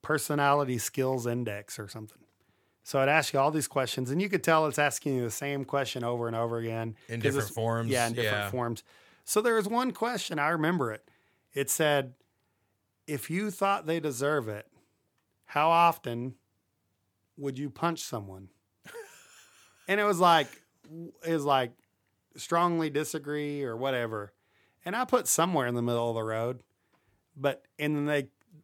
personality skills index or something. So I'd ask you all these questions, and you could tell it's asking you the same question over and over again, in different forms. Yeah, in different yeah. forms. So there was one question I remember it. It said, "If you thought they deserve it, how often would you punch someone?" and it was like, "Is like strongly disagree or whatever," and I put somewhere in the middle of the road, but and then they.